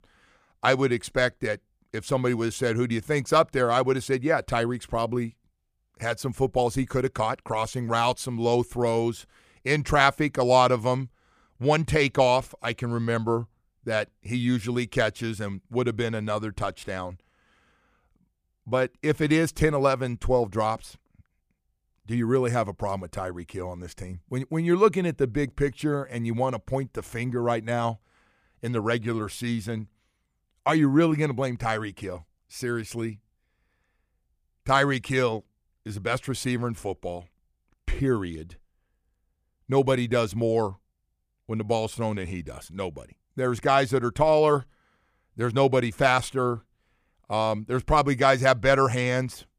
I would expect that. If somebody would have said, Who do you think's up there? I would have said, Yeah, Tyreek's probably had some footballs he could have caught, crossing routes, some low throws, in traffic, a lot of them. One takeoff, I can remember that he usually catches and would have been another touchdown. But if it is 10, 11, 12 drops, do you really have a problem with Tyreek Hill on this team? When, when you're looking at the big picture and you want to point the finger right now in the regular season, are you really going to blame Tyreek Hill? Seriously? Tyreek Hill is the best receiver in football, period. Nobody does more when the ball is thrown than he does. Nobody. There's guys that are taller. There's nobody faster. Um, there's probably guys that have better hands,